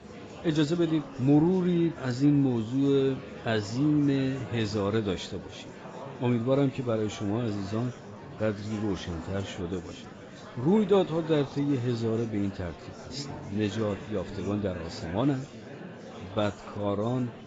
اجازه بدید مروری از این موضوع عظیم هزاره داشته باشیم امیدوارم که برای شما عزیزان قدری روشنتر شده باشه رویدادها در طی هزاره به این ترتیب هستند نجات یافتگان در آسمانند بدکاران